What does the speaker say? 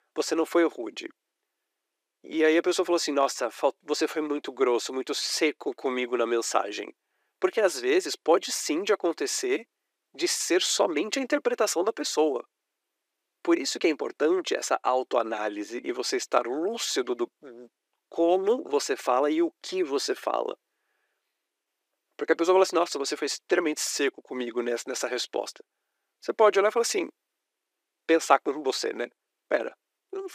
Você não foi rude. E aí a pessoa falou assim, nossa, você foi muito grosso, muito seco comigo na mensagem. Porque às vezes pode sim de acontecer de ser somente a interpretação da pessoa. Por isso que é importante essa autoanálise e você estar lúcido do... Como você fala e o que você fala. Porque a pessoa fala assim: nossa, você foi extremamente seco comigo nessa, nessa resposta. Você pode olhar e falar assim. Pensar com você, né? Pera, eu não